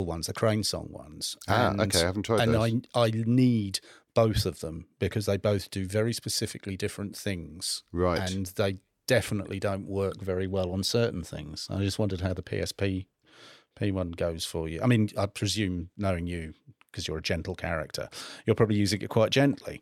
ones, the Crane Song ones. And, ah, okay, I haven't tried And those. I I need both of them because they both do very specifically different things. Right, and they definitely don't work very well on certain things. I just wondered how the PSP P one goes for you. I mean, I presume knowing you. Cause you're a gentle character you're probably using it quite gently